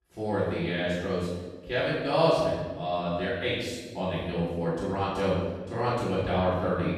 for the Astros. Kevin Gaussman, uh their ace on the hill for Toronto. Toronto a dollar thirty.